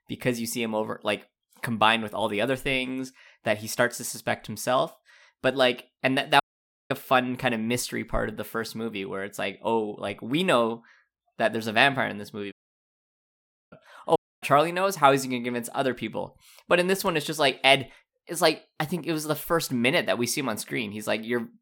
because you see him over, like, combined with all the other things, that he starts to suspect himself. But like, and that that like a fun kind of mystery part of the first movie, where it's like, oh, like we know. That there's a vampire in this movie, out? Oh, Charlie knows. How is he going to convince other people? But in this one, it's just like Ed. It's like I think it was the first minute that we see him on screen. He's like, "Your